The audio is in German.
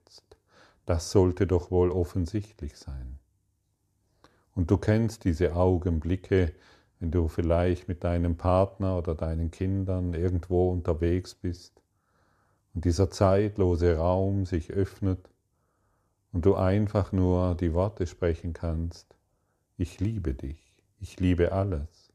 Das sollte doch wohl offensichtlich sein. Und du kennst diese Augenblicke, wenn du vielleicht mit deinem Partner oder deinen Kindern irgendwo unterwegs bist und dieser zeitlose Raum sich öffnet und du einfach nur die Worte sprechen kannst, ich liebe dich, ich liebe alles,